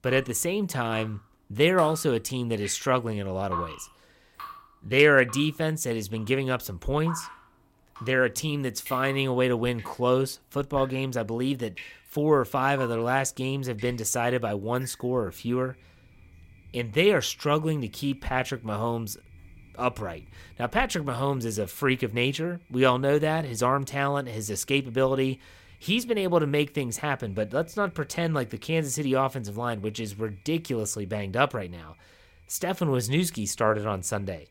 But at the same time, they're also a team that is struggling in a lot of ways. They are a defense that has been giving up some points. They're a team that's finding a way to win close football games. I believe that four or five of their last games have been decided by one score or fewer. And they are struggling to keep Patrick Mahomes. Upright. Now, Patrick Mahomes is a freak of nature. We all know that. His arm talent, his escapability, he's been able to make things happen. But let's not pretend like the Kansas City offensive line, which is ridiculously banged up right now, Stefan Wisniewski started on Sunday.